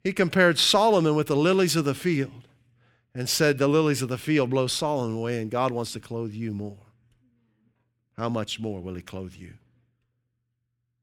He compared Solomon with the lilies of the field and said, The lilies of the field blow Solomon away, and God wants to clothe you more. How much more will he clothe you?